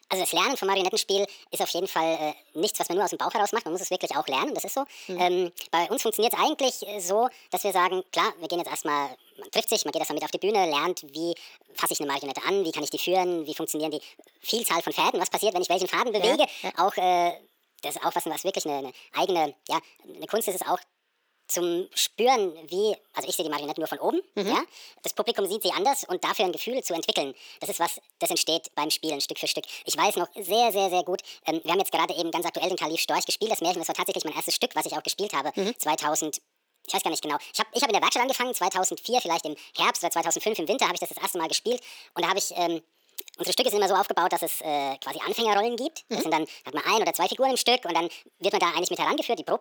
Also das Lernen vom Marionettenspiel ist auf jeden Fall äh, nichts, was man nur aus dem Bauch heraus macht. Man muss es wirklich auch lernen, das ist so. Mhm. Ähm, bei uns funktioniert es eigentlich so, dass wir sagen: klar, wir gehen jetzt erstmal, man trifft sich, man geht erstmal mit auf die Bühne, lernt, wie fasse ich eine Marionette an, wie kann ich die führen, wie funktionieren die. Vielzahl von Fäden, was passiert, wenn ich welchen Faden bewege? Ja, ja. Auch, äh, das ist auch was, was wirklich eine, eine eigene, ja, eine Kunst ist es auch zum Spüren, wie, also ich sehe die Marionette nur von oben, mhm. ja, das Publikum sieht sie anders und dafür ein Gefühl zu entwickeln. Das ist was, das entsteht beim Spielen, Stück für Stück. Ich weiß noch sehr, sehr, sehr gut, ähm, wir haben jetzt gerade eben ganz aktuell den Kalif Storch gespielt, das Märchen. Und das war tatsächlich mein erstes Stück, was ich auch gespielt habe. Mhm. 2000, ich weiß gar nicht genau. Ich habe ich hab in der Werkstatt angefangen, 2004 vielleicht im Herbst oder 2005 im Winter habe ich das das erste Mal gespielt. Und da habe ich. Ähm, Unsere Stücke sind immer so aufgebaut, dass es äh, quasi Anfängerrollen gibt. Mhm. Das sind dann da hat man ein oder zwei Figuren im Stück und dann wird man da eigentlich mit herangeführt. Die